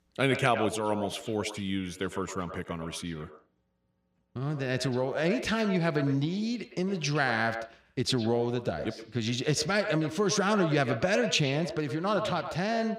And the Cowboys are almost forced to use their first round pick on a receiver. Well, then it's a roll. Anytime you have a need in the draft, it's a roll of the dice. Because yep. you it's I mean, first rounder, you have a better chance, but if you're not a top ten,